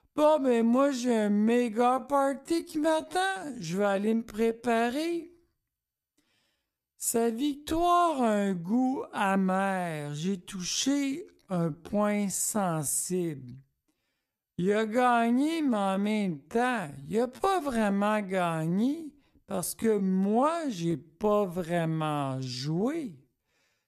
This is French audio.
Bon, mais ben moi j'ai un méga party qui m'attend, je vais aller me préparer. » Sa victoire a un goût amer, j'ai touché un point sensible. Il a gagné, mais en même temps, il n'a pas vraiment gagné parce que moi, je n'ai pas vraiment joué.